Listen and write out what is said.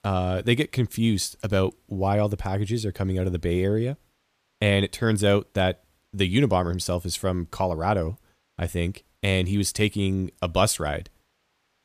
they get confused about why all the packages are coming out of the Bay Area. And it turns out that the Unabomber himself is from Colorado, I think, and he was taking a bus ride